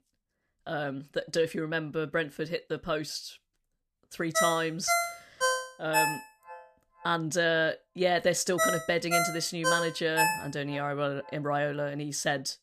Um, that if you remember, Brentford hit the post three times, um, and uh, yeah, they're still kind of bedding into this new manager and only Ar- and he said